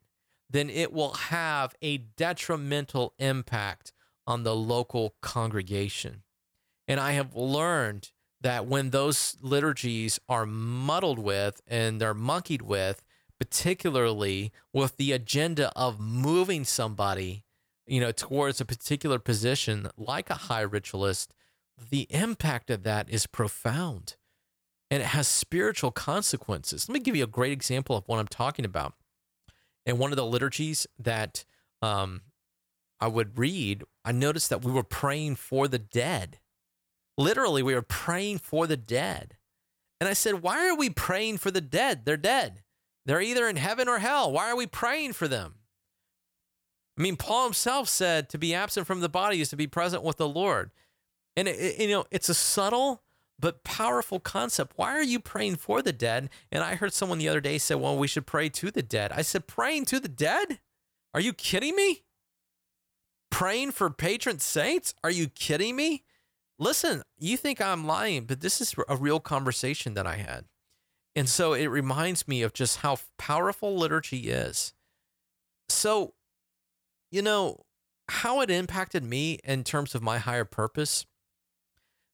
then it will have a detrimental impact on the local congregation. And I have learned that when those liturgies are muddled with and they're monkeyed with, particularly with the agenda of moving somebody, you know, towards a particular position like a high ritualist, the impact of that is profound. And it has spiritual consequences. Let me give you a great example of what I'm talking about. And one of the liturgies that um I would read, I noticed that we were praying for the dead. Literally, we were praying for the dead. And I said, why are we praying for the dead? They're dead. They're either in heaven or hell. Why are we praying for them? I mean, Paul himself said to be absent from the body is to be present with the Lord. And it, you know, it's a subtle but powerful concept. Why are you praying for the dead? And I heard someone the other day say, "Well, we should pray to the dead." I said, "Praying to the dead? Are you kidding me?" praying for patron saints are you kidding me listen you think i'm lying but this is a real conversation that i had and so it reminds me of just how powerful liturgy is so you know how it impacted me in terms of my higher purpose